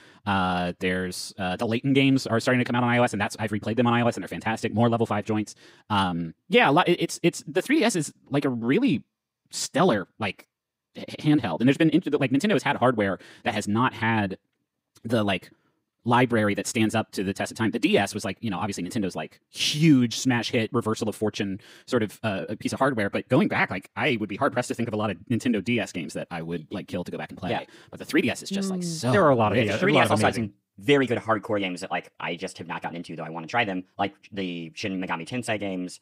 there's uh, the Layton games are starting to come out on iOS, and that's I've replayed them on iOS, and they're fantastic. More level five joints. Um, yeah, a lot. It, it's it's the 3DS is like a really stellar, like, h- handheld. And there's been like Nintendo has had hardware that has not had the like. Library that stands up to the test of time. The DS was like, you know, obviously Nintendo's like huge smash hit reversal of fortune sort of uh, a piece of hardware. But going back, like I would be hard pressed to think of a lot of Nintendo DS games that I would like kill to go back and play. Yeah. But the 3DS is just mm. like so. There are a lot great. of these. The 3DS lot of also has very good hardcore games that like I just have not gotten into. Though I want to try them, like the Shin Megami Tensei games